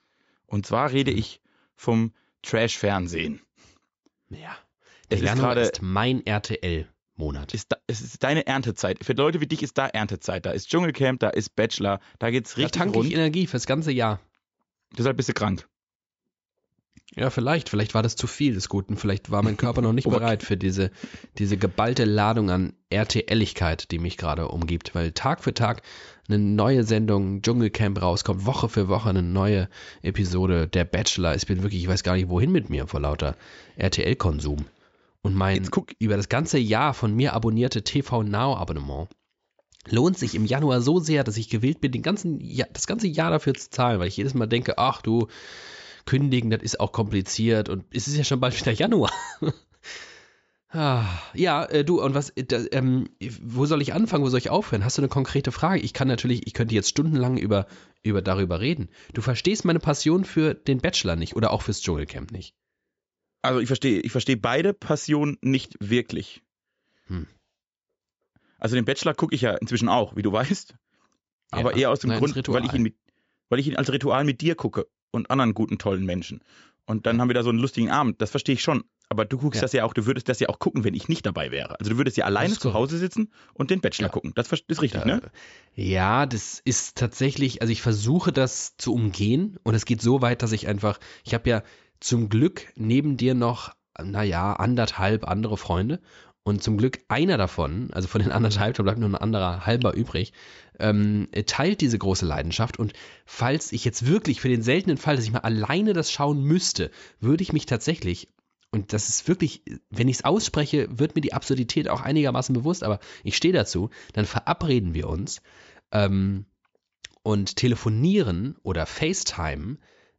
Und zwar rede ich vom Trash-Fernsehen. Ja, das ist, ist mein RTL-Monat. Ist da, es ist deine Erntezeit. Für Leute wie dich ist da Erntezeit. Da ist Dschungelcamp, da ist Bachelor, da geht es richtig um. tanke ich Energie fürs ganze Jahr. Deshalb bist du krank. Ja, vielleicht. Vielleicht war das zu viel des Guten. Vielleicht war mein Körper noch nicht Ober- bereit für diese, diese geballte Ladung an rtl die mich gerade umgibt. Weil Tag für Tag eine neue Sendung, Dschungelcamp, rauskommt. Woche für Woche eine neue Episode. Der Bachelor. Ich bin wirklich, ich weiß gar nicht, wohin mit mir vor lauter RTL-Konsum. Und mein Jetzt guck. über das ganze Jahr von mir abonnierte TV-Now-Abonnement lohnt sich im Januar so sehr, dass ich gewillt bin, den ganzen Jahr, das ganze Jahr dafür zu zahlen, weil ich jedes Mal denke: Ach du kündigen, das ist auch kompliziert und es ist ja schon bald wieder Januar. ja, äh, du und was? Äh, äh, wo soll ich anfangen, wo soll ich aufhören? Hast du eine konkrete Frage? Ich kann natürlich, ich könnte jetzt stundenlang über, über darüber reden. Du verstehst meine Passion für den Bachelor nicht oder auch fürs Dschungelcamp nicht? Also ich verstehe, ich verstehe beide Passionen nicht wirklich. Hm. Also den Bachelor gucke ich ja inzwischen auch, wie du weißt, ja, aber eher aus dem nein, Grund, weil ich ihn mit, weil ich ihn als Ritual mit dir gucke und anderen guten tollen Menschen und dann haben wir da so einen lustigen Abend das verstehe ich schon aber du guckst ja. das ja auch du würdest das ja auch gucken wenn ich nicht dabei wäre also du würdest ja alleine zu Hause sitzen und den Bachelor ja. gucken das ist richtig da, ne ja das ist tatsächlich also ich versuche das zu umgehen und es geht so weit dass ich einfach ich habe ja zum Glück neben dir noch naja anderthalb andere Freunde und zum Glück einer davon also von den anderthalb da bleibt nur ein anderer halber übrig teilt diese große Leidenschaft und falls ich jetzt wirklich für den seltenen Fall, dass ich mal alleine das schauen müsste, würde ich mich tatsächlich und das ist wirklich, wenn ich es ausspreche, wird mir die Absurdität auch einigermaßen bewusst, aber ich stehe dazu, dann verabreden wir uns ähm, und telefonieren oder FaceTime,